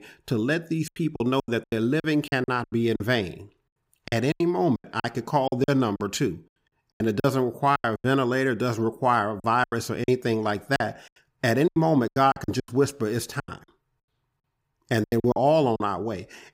to let these people know that their living cannot be in vain at any moment. I could call their number two and it doesn't require a ventilator, doesn't require a virus or anything like that. At any moment, God can just whisper, It's time. And then we're all on our way.